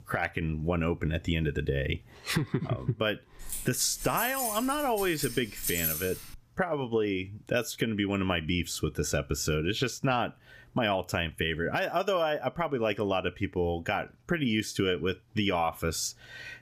cracking one open at the end of the day. Uh, but. The style, I'm not always a big fan of it. Probably that's going to be one of my beefs with this episode. It's just not my all time favorite. I, although I, I probably like a lot of people got pretty used to it with The Office,